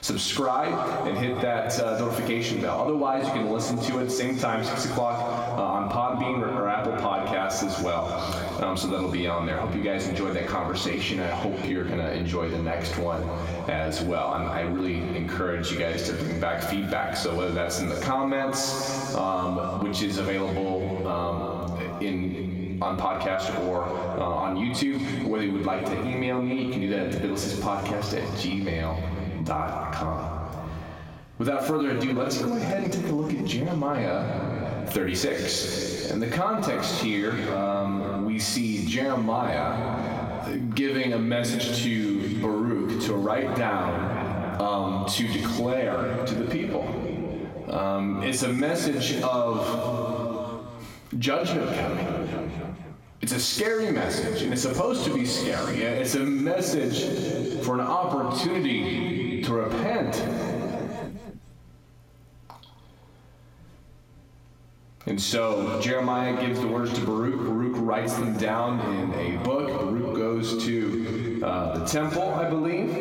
subscribe and hit that uh, notification bell. Otherwise, you can listen to it same time, six o'clock, uh, on Podbean or, or Apple Podcasts as well. Um, so, that'll be on there. Hope you guys enjoyed that conversation. I hope you're going to enjoy the next one as well. And I really encourage you guys to bring back feedback. So, whether that's in the comments, um, which is available um, in. On podcast or uh, on YouTube, or whether you would like to email me, you can do that at the Biblicals Podcast at gmail.com. Without further ado, let's go ahead and take a look at Jeremiah 36. In the context here, um, we see Jeremiah giving a message to Baruch to write down, um, to declare to the people. Um, it's a message of judgment coming. It's a scary message, and it's supposed to be scary. It's a message for an opportunity to repent. And so Jeremiah gives the words to Baruch. Baruch writes them down in a book. Baruch goes to uh, the temple, I believe,